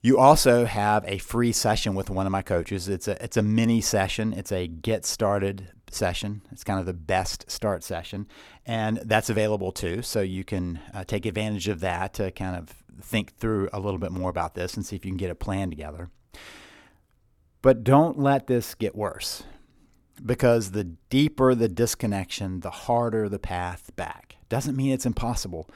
You also have a free session with one of my coaches. It's a, it's a mini session, it's a get started session. It's kind of the best start session, and that's available too. So you can uh, take advantage of that to kind of think through a little bit more about this and see if you can get a plan together. But don't let this get worse because the deeper the disconnection, the harder the path back. Doesn't mean it's impossible,